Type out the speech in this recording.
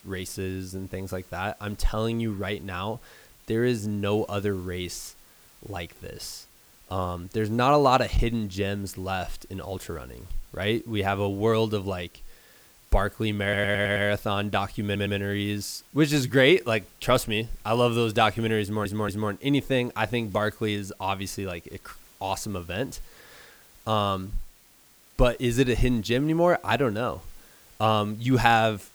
races and things like that, I'm telling you right now, there is no other race like this. Um, there's not a lot of hidden gems left in ultra running, right? We have a world of like Barkley Marathon documentaries, which is great. Like, trust me, I love those documentaries more than anything. I think Barkley is obviously like an awesome event. Um, but is it a hidden gem anymore? I don't know. Um, you have